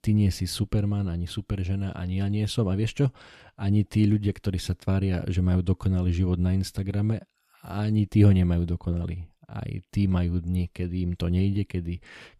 ty nie si superman, ani superžena, ani ja nie som a vieš čo? Ani tí ľudia, ktorí sa tvária, že majú dokonalý život na Instagrame, ani tí ho nemajú dokonalý. Aj tí majú dni, kedy im to nejde, kedy,